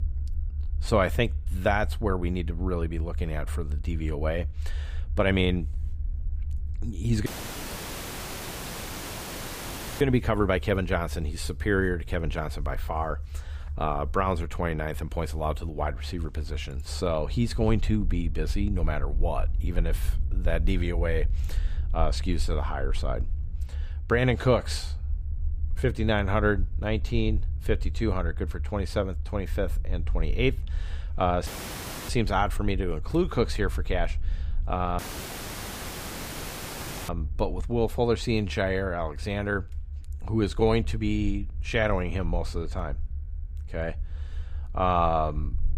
so I think that's where we need to really be looking at for the d v o a but I mean he 's going to be covered by kevin johnson he 's superior to Kevin Johnson by far. Uh, Browns are 29th and points allowed to the wide receiver position. So he's going to be busy no matter what, even if that DVOA uh, skews to the higher side. Brandon Cooks, 5,900, 19, 5,200. Good for 27th, 25th, and 28th. Uh, Seems odd for me to include Cooks here for cash, um, but with Will Fuller seeing Jair Alexander, who is going to be shadowing him most of the time. Okay. Um,